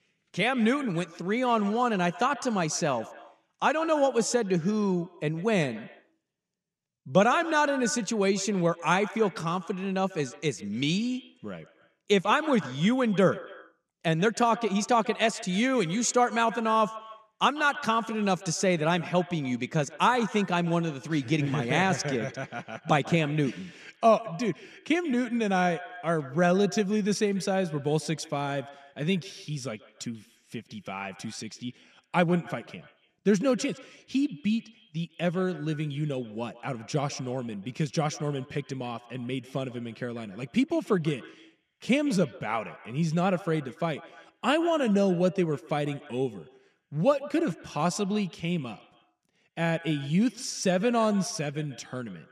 Cam Newton went three on one, and I thought to myself, I don't know what was said to who and when, but I'm not in a situation where I feel confident enough as, as me. Right. If I'm with you and dirt and they're talking, he's talking S to you and you start mouthing off, I'm not confident enough to say that I'm helping you because I think I'm one of the three getting my ass kicked by Cam Newton. Oh, dude. Cam Newton and I are relatively the same size we're both 6'5 i think he's like 255 260 i wouldn't fight cam there's no chance he beat the ever-living you know what out of josh norman because josh norman picked him off and made fun of him in carolina like people forget cam's about it and he's not afraid to fight i want to know what they were fighting over what could have possibly came up at a youth 7 on 7 tournament